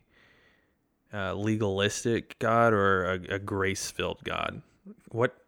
a legalistic god or a, a grace-filled god what,